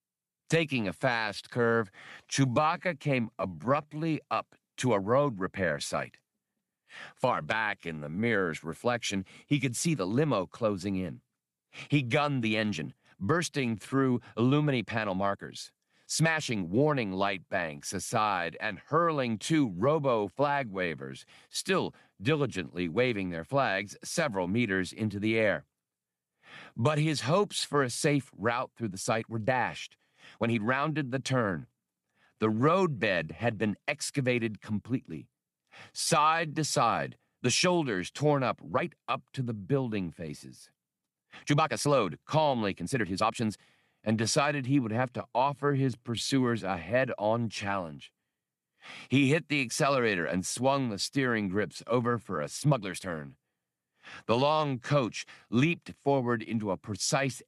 Taking a fast curve, Chewbacca came abruptly up to a road repair site far back in the mirror's reflection he could see the limo closing in. he gunned the engine, bursting through illumini panel markers, smashing warning light banks aside and hurling two robo flag wavers, still diligently waving their flags, several meters into the air. but his hopes for a safe route through the site were dashed when he rounded the turn. the roadbed had been excavated completely. Side to side, the shoulders torn up right up to the building faces. Chewbacca slowed, calmly considered his options, and decided he would have to offer his pursuers a head on challenge. He hit the accelerator and swung the steering grips over for a smuggler's turn. The long coach leaped forward into a precise